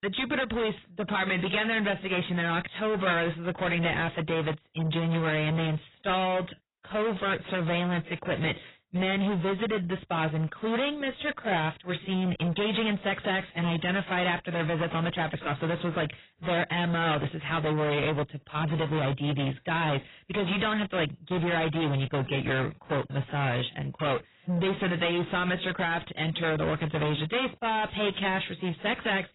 The Jupiter Police Department began their investigation in October, this is according to affidavit's in January and they installed covert surveillance equipment men who visited the spas including mr kraft were seen engaging in sex acts and identified after their visits on the traffic stop so this was like their mo this is how they were able to positively id these guys because you don't have to like give your id when you go get your quote massage end quote they said that they saw mr kraft enter the orchids of asia day spa pay cash receive sex acts